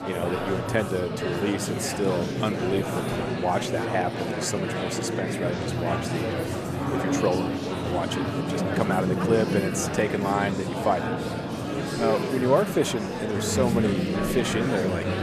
you know, that you intend to, to release, it's still unbelievable to, to watch that happen. There's so much more suspense rather than just watch the uh, if you're trolling, well, you know, watch it just come out of the clip and it's taken line, then you fight it. But uh when you are fishing and there's so many fish in there, like